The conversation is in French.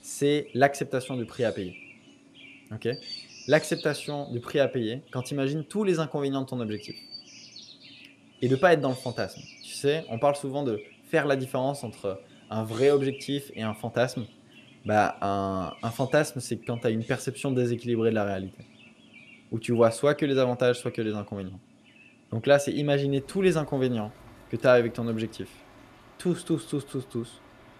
c'est l'acceptation du prix à payer. Ok L'acceptation du prix à payer, quand tu imagines tous les inconvénients de ton objectif. Et de ne pas être dans le fantasme. Tu sais, on parle souvent de faire la différence entre un vrai objectif et un fantasme. Bah, un, un fantasme, c'est quand tu as une perception déséquilibrée de la réalité, où tu vois soit que les avantages, soit que les inconvénients. Donc là, c'est imaginer tous les inconvénients. Que tu as avec ton objectif. Tous, tous, tous, tous, tous,